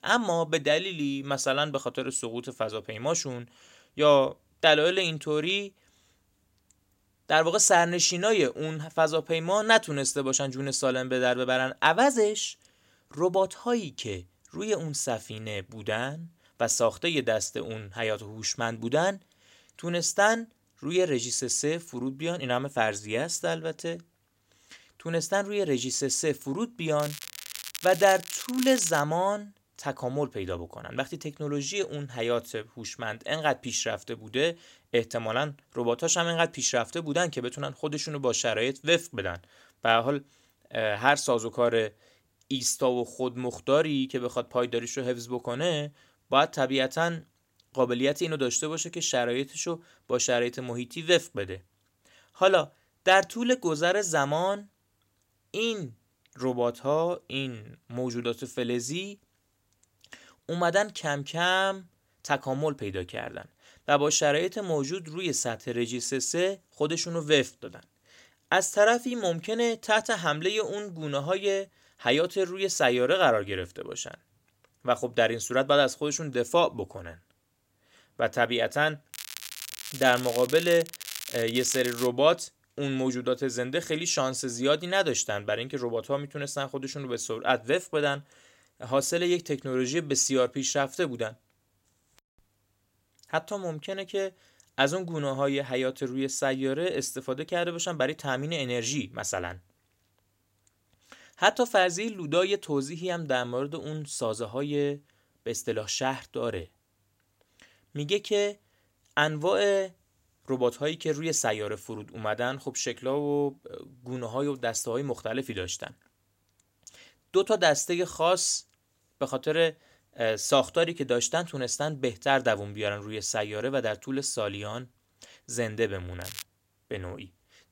اما به دلیلی مثلا به خاطر سقوط فضاپیماشون یا دلایل اینطوری در واقع سرنشینای اون فضاپیما نتونسته باشن جون سالم به در ببرن عوضش رباتهایی هایی که روی اون سفینه بودن و ساخته ی دست اون حیات هوشمند بودن تونستن روی رژیس سه فرود بیان این همه فرضی است البته تونستن روی رژیس سه فرود بیان و در طول زمان تکامل پیدا بکنن وقتی تکنولوژی اون حیات هوشمند انقدر پیشرفته بوده احتمالا رباتاش هم اینقدر پیشرفته بودن که بتونن خودشون رو با شرایط وفق بدن به حال هر سازوکار ایستا و خودمختاری که بخواد پایداریش رو حفظ بکنه باید طبیعتا قابلیت اینو داشته باشه که شرایطش رو با شرایط محیطی وفق بده حالا در طول گذر زمان این رباتها این موجودات فلزی اومدن کم کم تکامل پیدا کردن و با شرایط موجود روی سطح رجیسسه 3 خودشون رو وفت دادن. از طرفی ممکنه تحت حمله اون گونه های حیات روی سیاره قرار گرفته باشن و خب در این صورت بعد از خودشون دفاع بکنن و طبیعتا در مقابل یه سری ربات اون موجودات زنده خیلی شانس زیادی نداشتن برای اینکه ربات ها میتونستن خودشون رو به سرعت وفت بدن حاصل یک تکنولوژی بسیار پیشرفته بودن. حتی ممکنه که از اون گونه های حیات روی سیاره استفاده کرده باشن برای تامین انرژی مثلا حتی فرضی لودای توضیحی هم در مورد اون سازه های به اصطلاح شهر داره میگه که انواع روبات هایی که روی سیاره فرود اومدن خب شکلا و گونه های و دسته های مختلفی داشتن دو تا دسته خاص به خاطر ساختاری که داشتن تونستن بهتر دوون بیارن روی سیاره و در طول سالیان زنده بمونن به نوعی